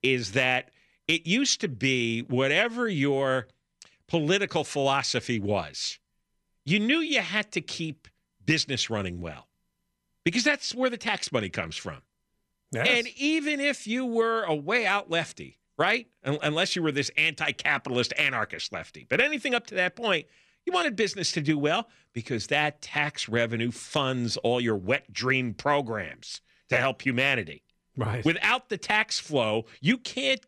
Is that it used to be whatever your political philosophy was, you knew you had to keep business running well because that's where the tax money comes from. Yes. And even if you were a way out lefty, right? Unless you were this anti capitalist anarchist lefty, but anything up to that point. You wanted business to do well because that tax revenue funds all your wet dream programs to help humanity. Right. Without the tax flow, you can't